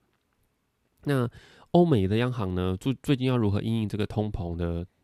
。那欧美的央行呢，最最近要如何因应对这个通膨的